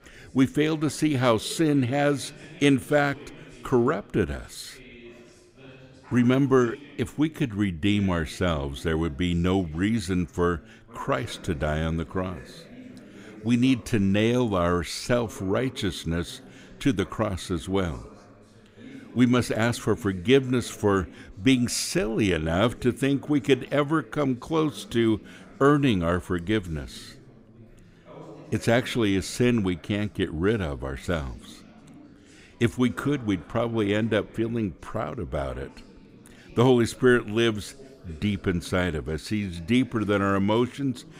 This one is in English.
we fail to see how sin has, in fact, corrupted us. Remember, if we could redeem ourselves, there would be no reason for Christ to die on the cross. We need to nail our self righteousness to the cross as well. We must ask for forgiveness for being silly enough to think we could ever come close to earning our forgiveness. It's actually a sin we can't get rid of ourselves. If we could, we'd probably end up feeling proud about it. The Holy Spirit lives deep inside of us. He's deeper than our emotions,